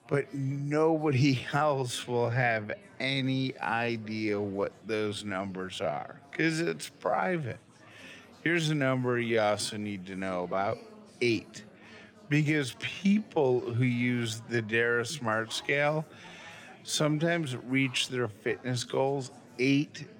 But nobody else will have any idea what those numbers are, because it's private. Here's a number you also need to know about. Eight, because people who use the Dara Smart Scale sometimes reach their fitness goals eight